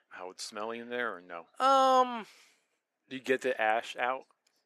how it's smelly in there or no? Um, do you get the ash out?